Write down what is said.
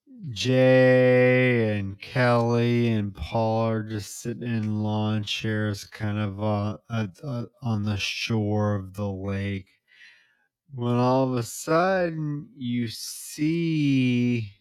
jay and kelly and paul are just sitting in lawn chairs kind of on the shore of the lake when all of a sudden you see